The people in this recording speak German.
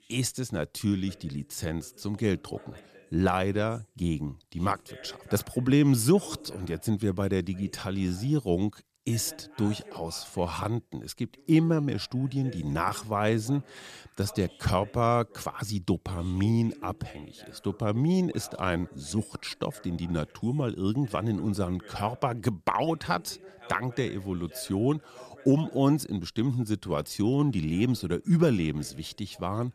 ist es natürlich die Lizenz zum Gelddrucken. Leider gegen die Marktwirtschaft. Das Problem Sucht und jetzt sind wir bei der Digitalisierung ist durchaus vorhanden. Es gibt immer mehr Studien, die nachweisen, dass der Körper quasi dopaminabhängig ist. Dopamin ist ein Suchtstoff, den die Natur mal irgendwann in unseren Körper gebaut hat. Dank der Evolution, um uns in bestimmten Situationen, die lebens- oder überlebenswichtig waren,